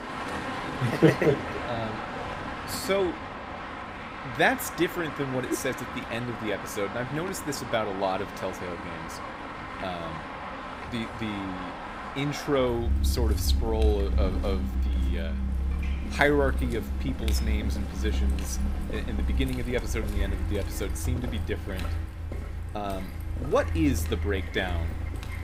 um, so that's different than what it says at the end of the episode. And I've noticed this about a lot of telltale games. Um, the, the intro sort of scroll of, of the uh, hierarchy of people's names and positions in the beginning of the episode and the end of the episode seem to be different. Um, what is the breakdown